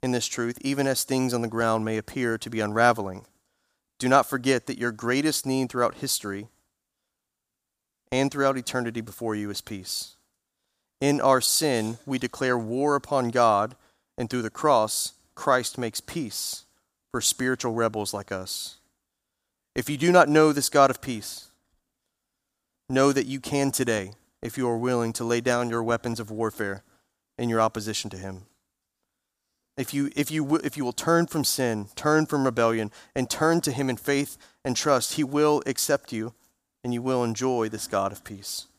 In this truth, even as things on the ground may appear to be unraveling, do not forget that your greatest need throughout history and throughout eternity before you is peace. In our sin, we declare war upon God, and through the cross, Christ makes peace for spiritual rebels like us. If you do not know this God of peace, know that you can today if you are willing to lay down your weapons of warfare in your opposition to Him. If you, if, you, if you will turn from sin, turn from rebellion, and turn to him in faith and trust, he will accept you and you will enjoy this God of peace.